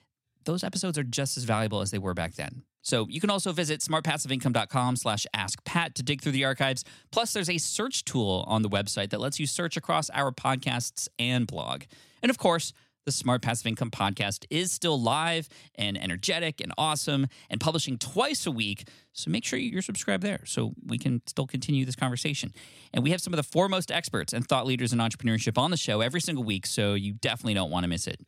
those episodes are just as valuable as they were back then so you can also visit smartpassiveincome.com slash ask pat to dig through the archives plus there's a search tool on the website that lets you search across our podcasts and blog and of course the Smart Passive Income Podcast is still live and energetic and awesome and publishing twice a week. So make sure you're subscribed there so we can still continue this conversation. And we have some of the foremost experts and thought leaders in entrepreneurship on the show every single week. So you definitely don't want to miss it.